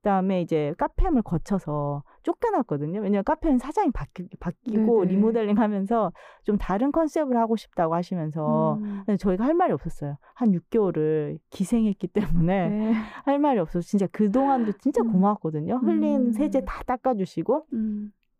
이제 카페함을 거쳐서 쫓겨났거든요. 왜냐하면 카페는 사장이 바뀌고 네네. 리모델링하면서 좀 다른 컨셉을 하고 싶다고 하시면서 음. 저희가 할 말이 없었어요. 한 6개월을 기생했기 때문에 네. 할 말이 없어서 진짜 그동안도 진짜 음. 고마웠거든요. 흘린 세제 다 닦아주시고 음.